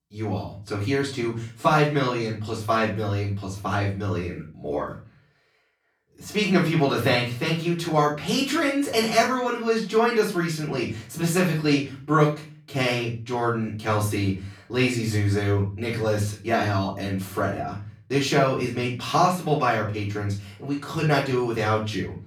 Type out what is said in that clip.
you all so here's to 5 million plus 5 million plus 5 million more speaking of people to thank thank you to our patrons and everyone who has joined us recently specifically brooke kay jordan kelsey lazy zuzu nicholas yael and freya this show is made possible by our patrons, and we could not do it without you.